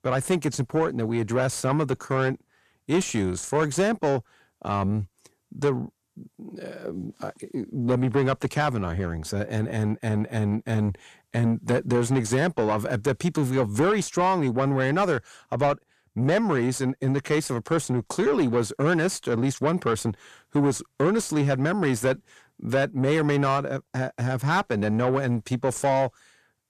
But I think it's important that we address some of the current issues. For example, um, the uh, let me bring up the Kavanaugh hearings, and and and and and. and and that there's an example of that people feel very strongly one way or another about memories. And in the case of a person who clearly was earnest, or at least one person who was earnestly had memories that that may or may not have happened. And no, and people fall,